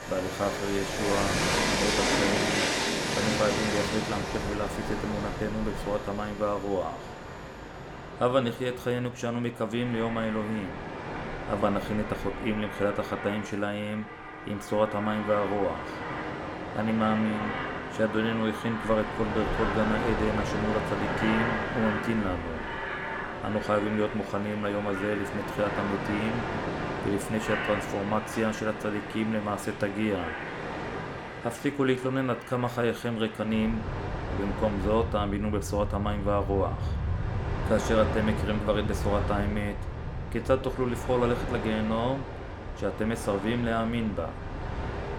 בהליכה אחר ישוע, למרות הקשיים, אנו חייבים בהחלט להמשיך ולהפיץ את אמונתנו בבשורת המים והרוח. הבה נחיה את חיינו כשאנו מקווים ליום האלוהים. הבה נכין את החוטאים למחילת החטאים שלהם עם בשורת המים והרוח. אני מאמין שאדוננו הכין כבר את כל ברכות גן העדן השמור לצדיקים וממתין לנו. אנו חייבים להיות מוכנים ליום הזה לפני תחיית המתים ולפני שהטרנספורמציה של הצדיקים למעשה תגיע. הפסיקו להתלונן עד כמה חייכם ריקנים ובמקום זאת תאמינו בבשורת המים והרוח. כאשר אתם מכירים כבר את בשורת האמת, כיצד תוכלו לבחור ללכת לגיהנום שאתם מסרבים להאמין בה?